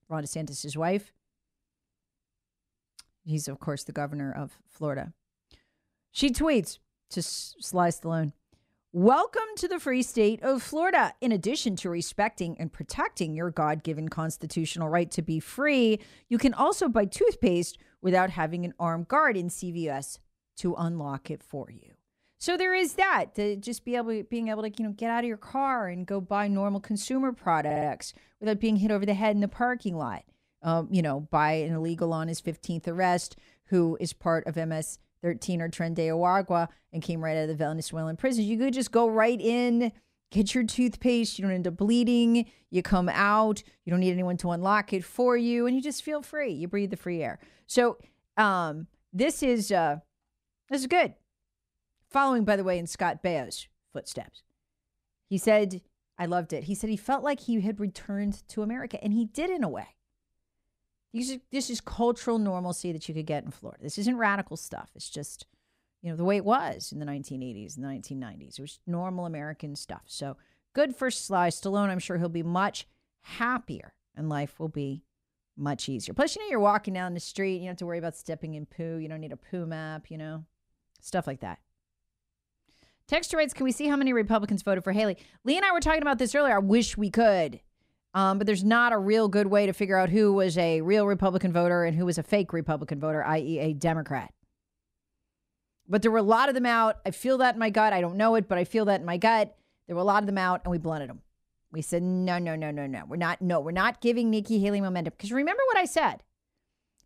Ronda DeSantis' wife He's, of course, the governor of Florida. She tweets to slice the loan, "Welcome to the Free State of Florida. In addition to respecting and protecting your God-given constitutional right to be free, you can also buy toothpaste without having an armed guard in CVS to unlock it for you. So there is that to just be able being able to you know, get out of your car and go buy normal consumer products without being hit over the head in the parking lot. Uh, you know by an illegal on his 15th arrest who is part of ms-13 or tren de oagua and came right out of the Venezuelan well prisons. you could just go right in get your toothpaste you don't end up bleeding you come out you don't need anyone to unlock it for you and you just feel free you breathe the free air so um this is uh this is good following by the way in Scott Baio's footsteps he said I loved it he said he felt like he had returned to America and he did in a way should, this is cultural normalcy that you could get in Florida. This isn't radical stuff. It's just, you know, the way it was in the nineteen eighties and nineteen nineties. It was normal American stuff. So good for Sly Stallone. I'm sure he'll be much happier and life will be much easier. Plus, you know, you're walking down the street and you don't have to worry about stepping in poo. You don't need a poo map, you know. Stuff like that. Texture rates. can we see how many Republicans voted for Haley? Lee and I were talking about this earlier. I wish we could. Um, but there's not a real good way to figure out who was a real Republican voter and who was a fake Republican voter, i.e., a Democrat. But there were a lot of them out. I feel that in my gut. I don't know it, but I feel that in my gut. There were a lot of them out, and we blunted them. We said, no, no, no, no, no. We're not. No, we're not giving Nikki Haley momentum. Because remember what I said.